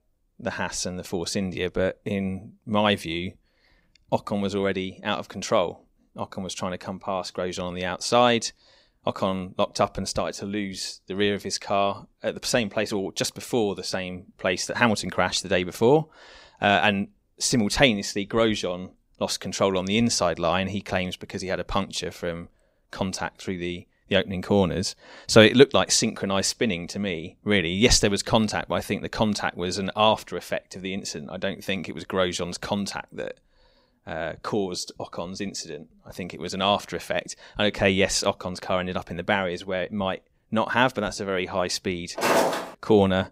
the Haas and the Force India, but in my view, Ocon was already out of control. Ocon was trying to come past Grosjean on the outside. Ocon locked up and started to lose the rear of his car at the same place or just before the same place that Hamilton crashed the day before. Uh, and simultaneously, Grosjean lost control on the inside line. He claims because he had a puncture from contact through the, the opening corners. So it looked like synchronized spinning to me, really. Yes, there was contact, but I think the contact was an after effect of the incident. I don't think it was Grosjean's contact that. Uh, caused Ocon's incident. I think it was an after effect. Okay, yes, Ocon's car ended up in the barriers where it might not have, but that's a very high speed corner.